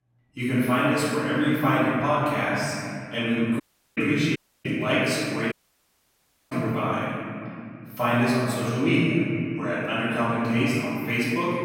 You can find us wherever you find your podcasts, and we would greatly appreciate likes, ratings, could provide. Find us on social media. We're at Undercommon Taste on Facebook,